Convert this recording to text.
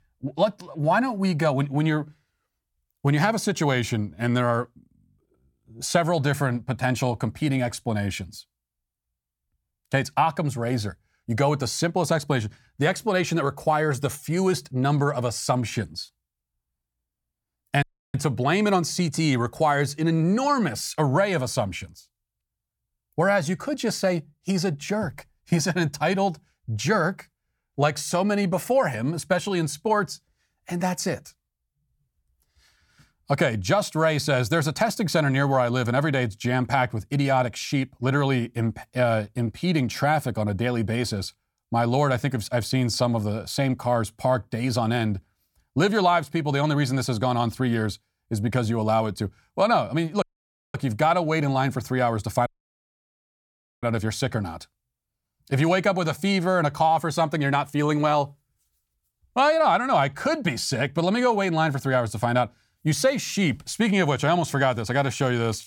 let, why don't we go? When, when, you're, when you have a situation and there are several different potential competing explanations. Okay, it's Occam's razor. You go with the simplest explanation, the explanation that requires the fewest number of assumptions. And to blame it on CTE requires an enormous array of assumptions. Whereas you could just say he's a jerk. He's an entitled jerk, like so many before him, especially in sports, and that's it. Okay, Just Ray says there's a testing center near where I live, and every day it's jam packed with idiotic sheep literally imp- uh, impeding traffic on a daily basis. My lord, I think I've, I've seen some of the same cars parked days on end live your lives people the only reason this has gone on 3 years is because you allow it to well no i mean look you've got to wait in line for 3 hours to find out if you're sick or not if you wake up with a fever and a cough or something you're not feeling well well you know i don't know i could be sick but let me go wait in line for 3 hours to find out you say sheep speaking of which i almost forgot this i got to show you this